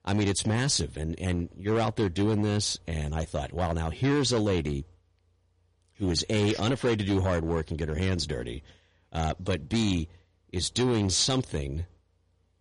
I mean, it's massive and, and you're out there doing this and I thought, well, now here's a lady who is A, unafraid to do hard work and get her hands dirty, uh, but B, is doing something